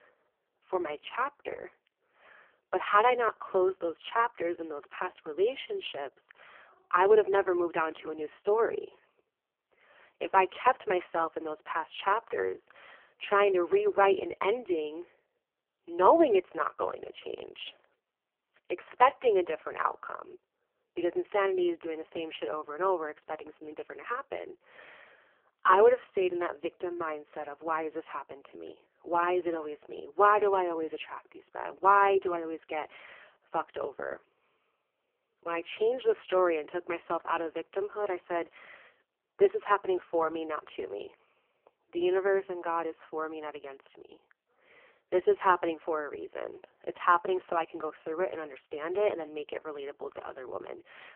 for my chapter but had i not closed those chapters and those past relationships i would have never moved on to a new story if i kept myself in those past chapters trying to rewrite an ending knowing it's not going to change expecting a different outcome because insanity is doing the same shit over and over expecting something different to happen i would have stayed in that victim mindset of why does this happen to me why is it always me why do i always attract these men why do i always get fucked over when i changed the story and took myself out of victimhood i said this is happening for me not to me the universe and god is for me not against me this is happening for a reason. It's happening so I can go through it and understand it and then make it relatable to other women